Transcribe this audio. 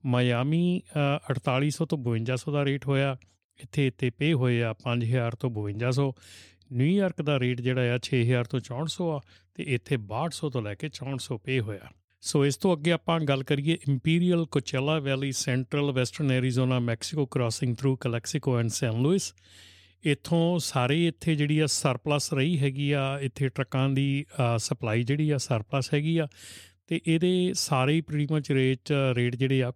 4800 ਤੋਂ 5200 ਦਾ ਰੇਟ ਹੋਇਆ ਇਥੇ ਤੇ ਪੇ ਹੋਇਆ 5000 ਤੋਂ 5200 ਨਿਊਯਾਰਕ ਦਾ ਰੇਟ ਜਿਹੜਾ ਆ 6000 ਤੋਂ 6400 ਆ ਤੇ ਇੱਥੇ 6200 ਤੋਂ ਲੈ ਕੇ 4800 ਪੇ ਹੋਇਆ ਸੋ ਇਸ ਤੋਂ ਅੱਗੇ ਆਪਾਂ ਗੱਲ ਕਰੀਏ imperial ਕੋਚਲਾ valley central western Arizona Mexico crossing through ਕਾਲੈਕਸਿਕੋ and San Louis ਇੱਥੋਂ ਸਾਰੇ ਇੱਥੇ ਜਿਹੜੀ ਆ ਸਰਪਲਸ ਰਹੀ ਹੈਗੀ ਆ ਇੱਥੇ ਟਰੱਕਾਂ ਦੀ ਸਪਲਾਈ ਜਿਹੜੀ ਆ ਸਰਪਲਸ ਹੈਗੀ ਆ ਤੇ ਇਹਦੇ ਸਾਰੇ ਪ੍ਰੀਵਲਚ ਰੇਟ ਜਿਹੜੇ ਆ